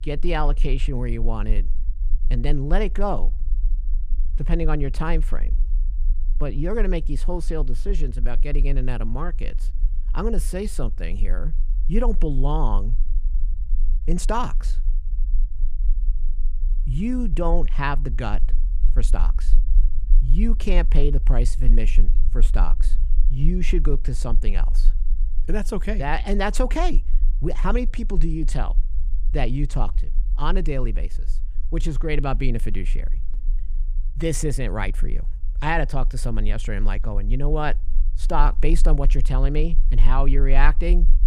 get the allocation where you want it and then let it go depending on your time frame but you're going to make these wholesale decisions about getting in and out of markets i'm going to say something here you don't belong in stocks you don't have the gut for stocks you can't pay the price of admission for stocks you should go to something else and that's okay. That, and that's okay. How many people do you tell that you talk to on a daily basis? Which is great about being a fiduciary. This isn't right for you. I had to talk to someone yesterday. I'm like, oh, and you know what? Stock, based on what you're telling me and how you're reacting,